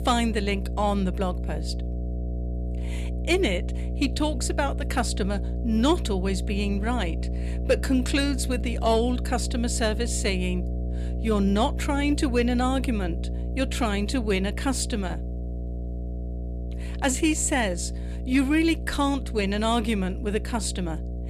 find the link on the blog post. In it, he talks about the customer not always being right, but concludes with the old customer service saying, You're not trying to win an argument. You're trying to win a customer as he says you really can't win an argument with a customer